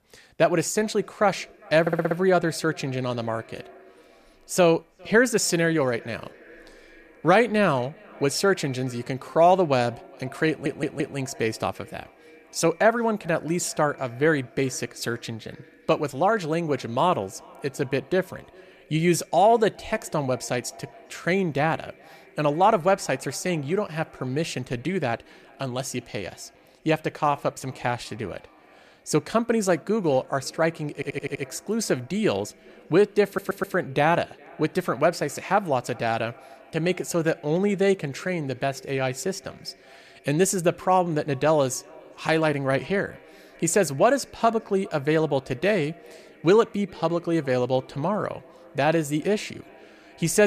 That would essentially crush every other search engine on the market. So here's the scenario right now. Right now, with search engines, you can crawl the web and create links based off of that. So, everyone can at least start a very basic search engine. But with large language models, it's a bit different. You use all the text on websites to train data. And a lot of websites are saying you don't have permission to do that unless you pay us. You have to cough up some cash to do it. So, companies like Google are striking exclusive deals with different data, with different websites that have lots of data. To make it so that only they can train the best AI systems. And this is the problem that Nadella's highlighting right here. He says, What is publicly available today, will it be publicly available tomorrow? That is the issue. He